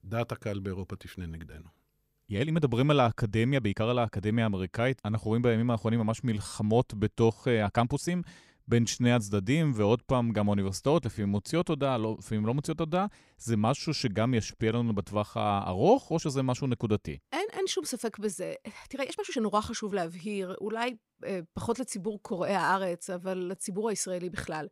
דעת הקהל באירופה תפנה נגדנו. יעל, אם מדברים על האקדמיה, בעיקר על האקדמיה האמריקאית, אנחנו רואים בימים האחרונים ממש מלחמות בתוך אה, הקמפוסים. בין שני הצדדים, ועוד פעם, גם האוניברסיטאות, לפעמים מוציאות הודעה, לפעמים לא מוציאות הודעה, זה משהו שגם ישפיע לנו בטווח הארוך, או שזה משהו נקודתי? אין, אין שום ספק בזה. תראה, יש משהו שנורא חשוב להבהיר, אולי אה, פחות לציבור קוראי הארץ, אבל לציבור הישראלי בכלל.